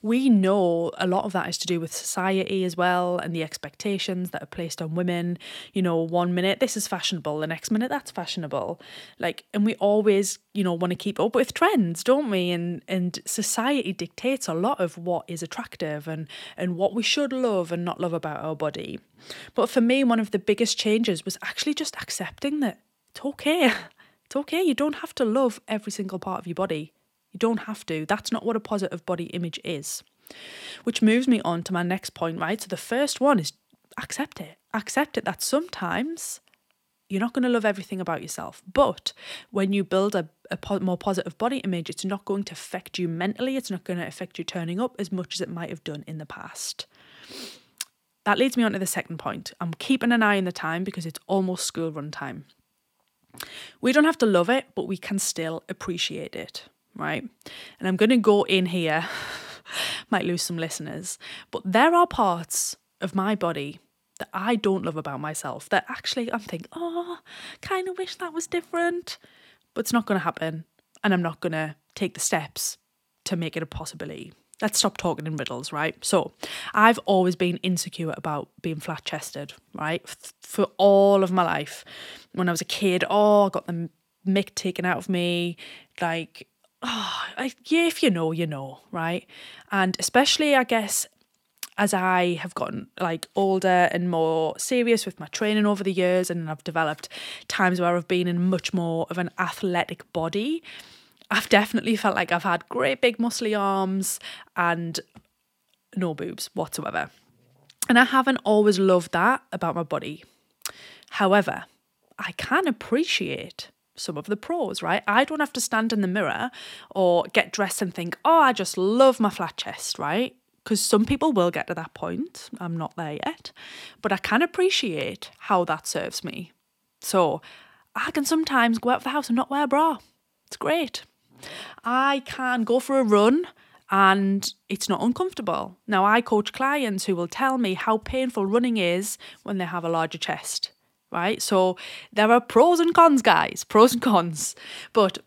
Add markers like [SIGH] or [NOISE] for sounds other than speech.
We know a lot of that is to do with society as well and the expectations that are placed on women. You know, one minute this is fashionable, the next minute that's fashionable. Like, and we always, you know, want to keep up with trends, don't we? And, and society dictates a lot of what is attractive and, and what we should love and not love about our body. But for me, one of the biggest changes was actually just accepting that it's okay. [LAUGHS] It's okay. You don't have to love every single part of your body. You don't have to. That's not what a positive body image is. Which moves me on to my next point, right? So, the first one is accept it. Accept it that sometimes you're not going to love everything about yourself. But when you build a, a po- more positive body image, it's not going to affect you mentally. It's not going to affect you turning up as much as it might have done in the past. That leads me on to the second point. I'm keeping an eye on the time because it's almost school run time. We don't have to love it but we can still appreciate it, right? And I'm going to go in here. [LAUGHS] might lose some listeners, but there are parts of my body that I don't love about myself that actually I'm think, "Oh, kind of wish that was different, but it's not going to happen and I'm not going to take the steps to make it a possibility." Let's stop talking in riddles, right? So, I've always been insecure about being flat-chested, right? For all of my life. When I was a kid, oh, I got the mick taken out of me like, oh, I, yeah, if you know, you know, right? And especially, I guess as I have gotten like older and more serious with my training over the years and I've developed times where I've been in much more of an athletic body. I've definitely felt like I've had great big muscly arms and no boobs whatsoever. And I haven't always loved that about my body. However, I can appreciate some of the pros, right? I don't have to stand in the mirror or get dressed and think, oh, I just love my flat chest, right? Because some people will get to that point. I'm not there yet. But I can appreciate how that serves me. So I can sometimes go out of the house and not wear a bra. It's great. I can go for a run and it's not uncomfortable. Now, I coach clients who will tell me how painful running is when they have a larger chest, right? So there are pros and cons, guys, pros and cons. But